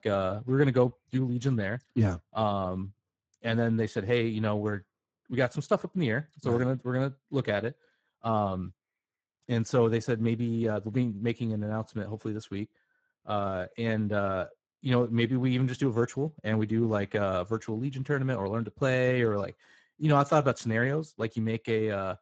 uh we were gonna go do Legion there. Yeah. Um. And then they said, "Hey, you know, we're we got some stuff up in the air, so right. we're gonna we're gonna look at it." Um, and so they said maybe uh, they'll be making an announcement hopefully this week. Uh and uh, you know, maybe we even just do a virtual and we do like a virtual Legion tournament or learn to play or like, you know, I thought about scenarios like you make a uh, a